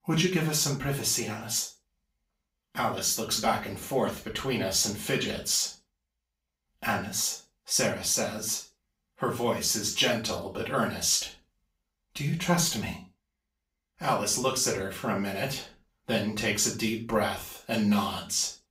Would you give us some privacy, Alice? Alice looks back and forth between us and fidgets. Alice, Sarah says. Her voice is gentle but earnest. Do you trust me? Alice looks at her for a minute, then takes a deep breath and nods.